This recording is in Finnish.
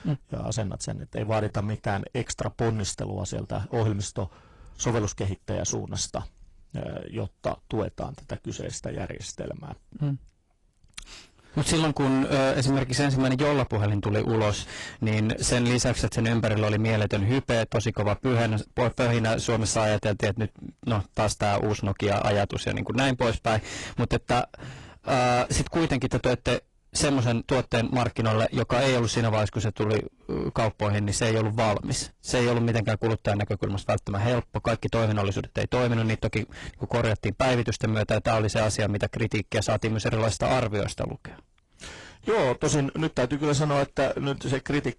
ja asennat sen, että ei vaadita mitään ekstra ponnistelua sieltä ohjelmisto-sovelluskehittäjä suunnasta, jotta tuetaan tätä kyseistä järjestelmää. Mm. Mutta silloin, kun esimerkiksi ensimmäinen jollapuhelin tuli ulos, niin sen lisäksi, että sen ympärillä oli mieletön hype, tosi kova pyhenä, pöhinä, Suomessa ajateltiin, että nyt no, taas tämä uusi Nokia-ajatus ja niin kuin näin poispäin, mutta äh, sitten kuitenkin te toitte semmoisen tuotteen markkinoille, joka ei ollut siinä vaiheessa, kun se tuli kauppoihin, niin se ei ollut valmis. Se ei ollut mitenkään kuluttajan näkökulmasta välttämättä helppo. Kaikki toiminnallisuudet ei toiminut, niin toki korjattiin päivitysten myötä, ja tämä oli se asia, mitä kritiikkiä saatiin myös erilaisista arvioista lukea. Joo, tosin nyt täytyy kyllä sanoa, että nyt se